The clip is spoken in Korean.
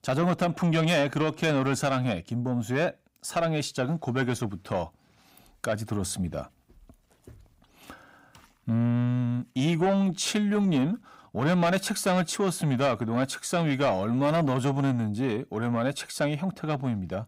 자전거탄 풍경에 그렇게 너를 사랑해. 김범수의 사랑의 시작은 고백에서부터까지 들었습니다. 음, 2076님. 오랜만에 책상을 치웠습니다. 그동안 책상 위가 얼마나 너저분했는지, 오랜만에 책상의 형태가 보입니다.